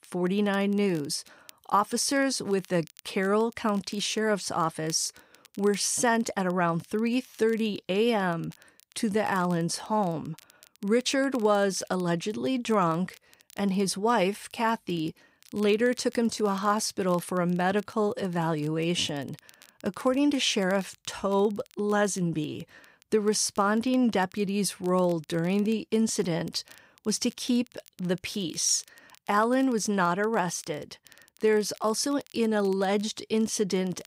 49 News. Officers with the Carroll County Sheriff's Office were sent at around 3.30 a.m. to the Allens' home. Richard was allegedly drunk, and his wife, Kathy, later took him to a hospital for a medical evaluation. According to Sheriff Tobe Lesenby, the responding deputy's role during the incident was to keep the peace. Allen was not arrested. There's also an alleged incident